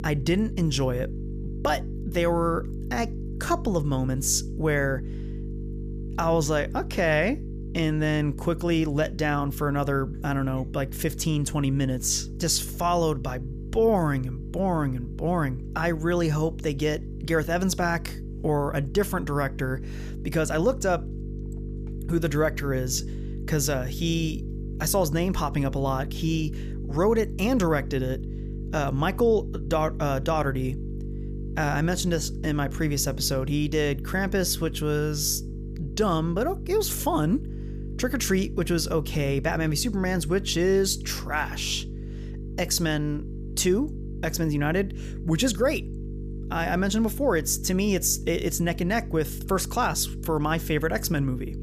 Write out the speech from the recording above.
I didn't enjoy it. But there were a couple of moments where i was like okay and then quickly let down for another i don't know like 15 20 minutes just followed by boring and boring and boring i really hope they get gareth evans back or a different director because i looked up who the director is because uh, he i saw his name popping up a lot he wrote it and directed it uh, michael da- uh, daugherty uh, I mentioned this in my previous episode. He did Krampus, which was dumb, but okay, it was fun. Trick or Treat, which was okay. Batman v Superman's, which is trash. X Men Two, X Men's United, which is great. I, I mentioned before. It's to me, it's it's neck and neck with First Class for my favorite X Men movie.